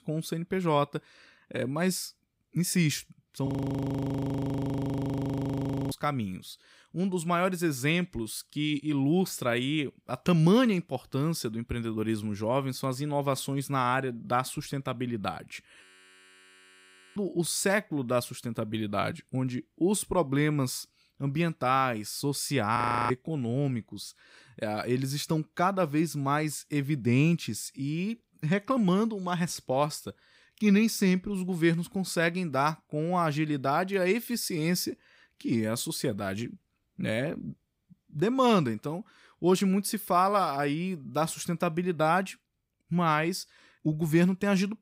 com o CNPJ. É, mas, insisto. São os caminhos. Um dos maiores exemplos que ilustra aí a tamanha importância do empreendedorismo jovem são as inovações na área da sustentabilidade. vivendo o século da sustentabilidade, onde os problemas ambientais, sociais, econômicos, é, eles estão cada vez mais evidentes e reclamando uma resposta. Que nem sempre os governos conseguem dar com a agilidade e a eficiência que a sociedade né, demanda. Então, hoje muito se fala aí da sustentabilidade, mas o governo tem agido